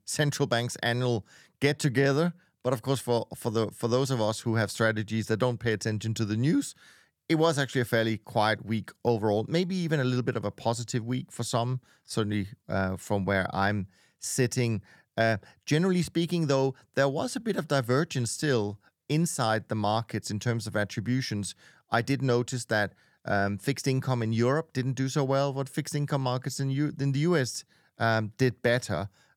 central bank's annual get together but of course for for the for those of us who have strategies that don't pay attention to the news it was actually a fairly quiet week overall maybe even a little bit of a positive week for some certainly uh, from where i'm sitting uh, generally speaking though there was a bit of divergence still inside the markets in terms of attributions I did notice that um, fixed income in Europe didn't do so well. What fixed income markets in, U- in the U.S. Um, did better. Uh,